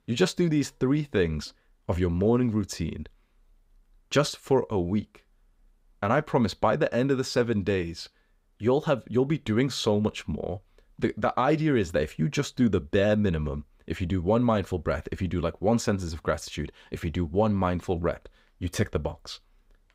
you just do these three things of your morning routine just for a week. And I promise, by the end of the seven days, you'll have you'll be doing so much more. The the idea is that if you just do the bare minimum, if you do one mindful breath, if you do like one sentence of gratitude, if you do one mindful rep, you tick the box.